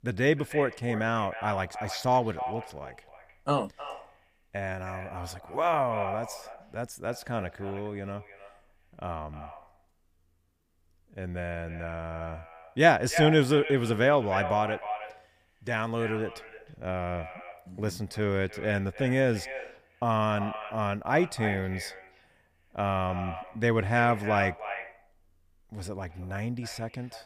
the day before it came out, I like, I saw what it looked like. Oh. And I, I was like, whoa, that's, that's, that's kind of cool. You know? Um, and then, uh, yeah, as soon as it was available, I bought it, downloaded it, uh, Mm-hmm. listen to it and the thing is on on itunes um they would have like was it like 90 second